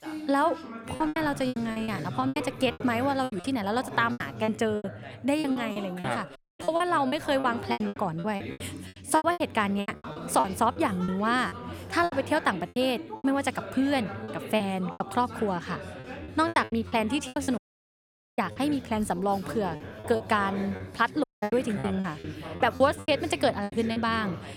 แล้วพ่อแม่เราจะยังไงอะแล้วพ่อแม่จะเกตไหมว่าเราอยู่ที่ไหนแล้วเราจะตามหาก,กันเจอได้ยังไงอะไรเงี้ยค่ะเพราะว่าเราไม่เคยวางแพลนมาก่อนด้วยซอว่าเหตุการณ์เนี้ยสอนซอฟอย่างหนึ่งว่าถ้าเราไปเที่ยวต่างประเทศไม่ว่าจะกับเพื่อนกับแฟนกับครอบครัวค่ะนอกจากมีแพลนที่เที down- and... ่ยวากให้มีแพลนสำรองเผื่อเกิดการพลัดหลันด้วยจริงๆค่ะแบบ worst case มันจะเกิดอะไรขึ้นได้บ้าง